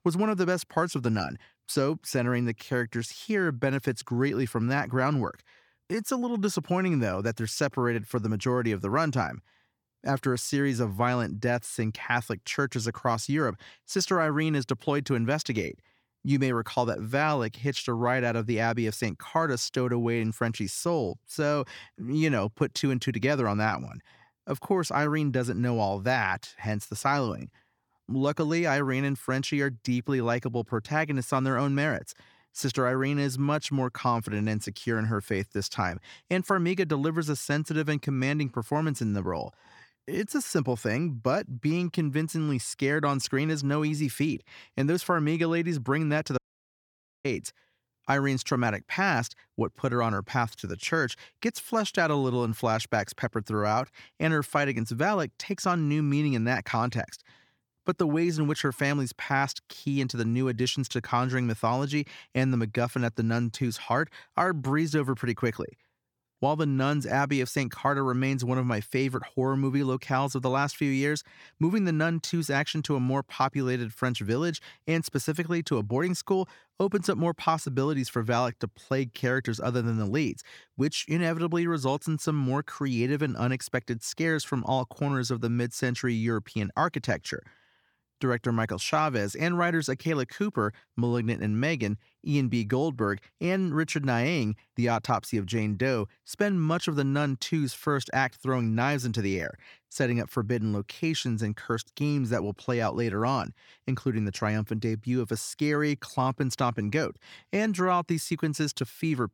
was one of the best parts of The Nun, so, centering the characters here benefits greatly from that groundwork. It's a little disappointing, though, that they're separated for the majority of the runtime. After a series of violent deaths in Catholic churches across Europe, Sister Irene is deployed to investigate. You may recall that Valak hitched a ride out of the Abbey of St. Carta stowed away in Frenchy's soul, so, you know, put two and two together on that one. Of course, Irene doesn't know all that, hence the siloing. Luckily, Irene and Frenchy are deeply likable protagonists on their own merits. Sister Irene is much more confident and secure in her faith this time, and Farmiga delivers a sensitive and commanding performance in the role. It's a simple thing, but being convincingly scared on screen is no easy feat, and those Farmiga ladies bring that to the spades. Irene's traumatic past, what put her on her path to the church, gets fleshed out a little in flashbacks peppered throughout, and her fight against Valak takes on new meaning in that context. But the ways in which her family's past key into the new additions to conjuring mythology and the MacGuffin at the Nun 2's heart are breezed over pretty quickly. While the Nuns' Abbey of St. Carter remains one of my favorite horror movie locales of the last few years, moving the Nun 2's action to a more populated French village, and specifically to a boarding school, opens up more possibilities for Valak to plague characters other than the leads, which inevitably results in some more creative and unexpected scares from all corners of the mid century European architecture. Director Michael Chavez and writers Akela Cooper, Malignant and Megan, Ian B. Goldberg, and Richard Nyang. The autopsy of Jane Doe. Spend much of the Nun 2's first act throwing knives into the air, setting up forbidden locations and cursed games that will play out later on, including the triumphant debut of a scary clomp and stomping goat. And draw out these sequences to fever